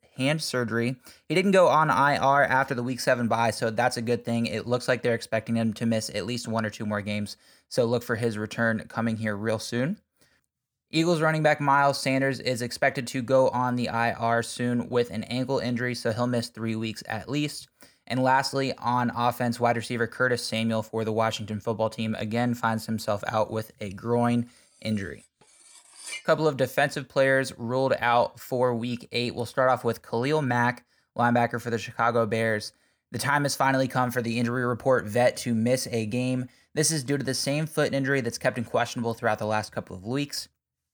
hand surgery. He didn't go on IR after the week seven bye, so that's a good thing. It looks like they're expecting him to miss at least one or two more games, so look for his return coming here real soon. Eagles running back Miles Sanders is expected to go on the IR soon with an ankle injury, so he'll miss three weeks at least. And lastly, on offense, wide receiver Curtis Samuel for the Washington football team again finds himself out with a groin injury couple of defensive players ruled out for week 8. We'll start off with Khalil Mack, linebacker for the Chicago Bears. The time has finally come for the injury report vet to miss a game. This is due to the same foot injury that's kept him questionable throughout the last couple of weeks.